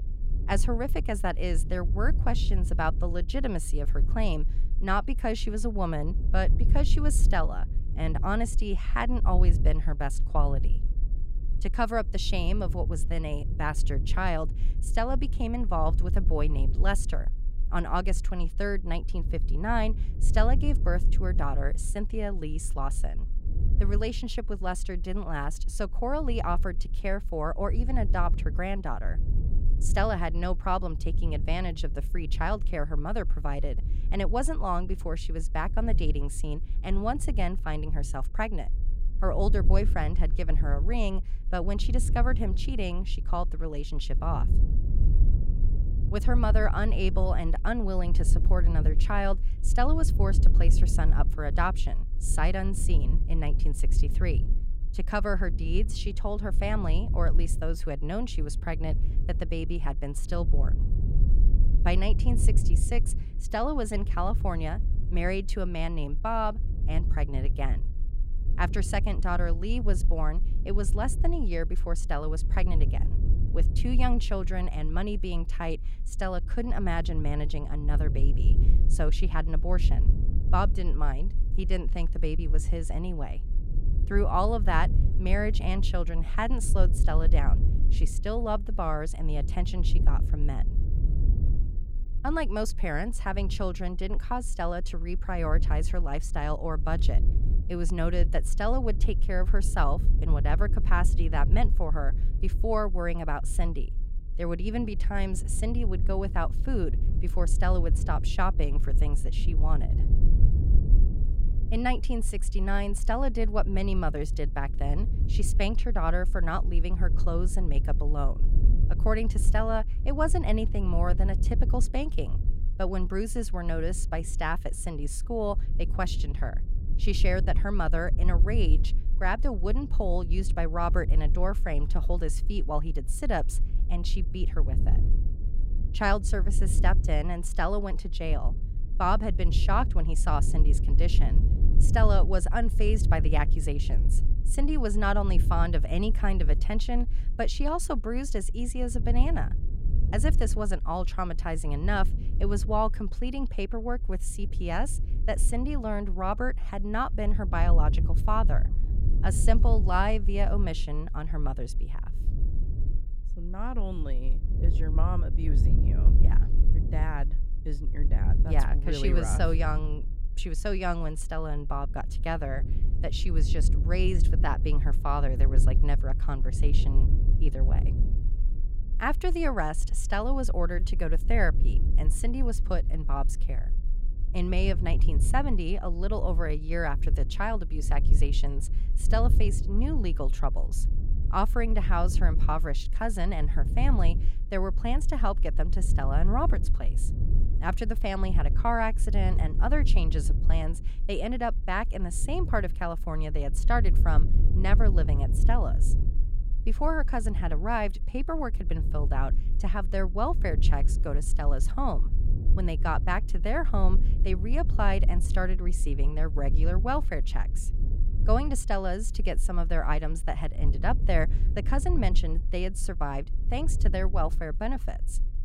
As horrific as that is, there were questions about the legitimacy of her claim, not because she was a woman, but because she was Stella, and honesty hadn't always been her best quality. To cover up the shame of what was then a bastard child, Stella became involved with a boy named Lester. On August 23, 1959, Stella gave birth to her daughter Cynthia Lee Slauson. The relationship with Lester didn't last, so Cora Lee offered to care for or even adopt her granddaughter. Stella had no problem taking advantage of the free childcare her mother provided, and it wasn't long before she was back on the dating scene and once again finding herself pregnant. Her older boyfriend had given her a ring, but when she discovered him cheating, she called the relationship off. With her mother unable and unwilling to support another child, Stella was forced to place her son up for adoption, sight unseen, in 1963. To cover her deeds, she told her family, or at least those who had known she was pregnant, that the baby had been stillborn. By 1966, Stella was in California, married to a man named Bob, and pregnant again. After second daughter Lee was born, it was less than a year before Stella was pregnant again. With two young children and money being tight, Stella couldn't imagine managing another baby, so she had an abortion. Bob didn't mind. He didn't think the baby was his anyway. Through all of that, marriage and children hadn't slowed Stella down. She still loved the bars and the attention she got from men. Unlike most parents, having children didn't cause Stella to reprioritize her lifestyle or budget. It was noted that Stella would take care of herself in whatever capacity that meant for her before worrying about Cindy. There would even be times Cindy would go without food before Stella would stop shopping for things that she wanted. In 1969, Stella did what many mothers did back then she spanked her daughter for not leaving her clothes and makeup alone. According to Stella, it wasn't anything more than a typical spanking, but when bruises were noticed by staff at Cindy's school, they questioned her. She shared that her mother, in a rage, grabbed a wooden pole used by Robert in a door frame to hold his feet while he did sit ups and she beat her with it. Child services stepped in and Stella went to jail. Bob had been shocked when he saw Cindy's condition. Stella was unfazed by the accusations. Cindy was not only fond of any kind of attention, but she also bruised as easy as a banana as if this wasn't all traumatizing enough it was while completing paperwork with cps that cindy learned robert had not been her biological father a simple lie via omission on her mother's behalf so not only is your mom abusing you yeah your dad isn't your dad that's because yeah, really she was rough. so young she was so young when stella and bob got together that she was just raised with that being her father there was like never a conversation either way after the arrest, Stella was ordered to go to therapy and Cindy was put in Bob's care. In May of 1970, a little over a year after the child abuse accusations, Stella faced new legal troubles. Offering to house her impoverished cousin and her family, there were plans to help get them to Stella and Robert's place. After the family had a car accident and other changes of plans, they ended up back in the same part of California they had started from, never living at Stella's. Before her cousin had arrived, paperwork had been filled out to have their welfare checks go to Stella's home. When they got back to their home, they reapplied and started receiving their regular welfare checks. Going to Stella's to get some of their items that had ended up there, the cousin mentioned they had survived thanks to their welfare benefits.